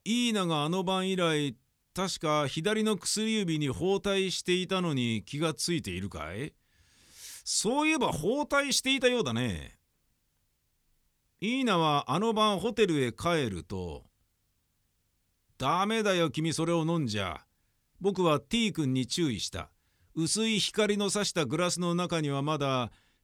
イーナがあの晩以来確か左の薬指に包帯していたのに気がついているかいそういえば包帯していたようだねイーナはあの晩ホテルへ帰るとダメだよ君それを飲んじゃ僕は T 君に注意した薄い光のさしたグラスの中にはまだ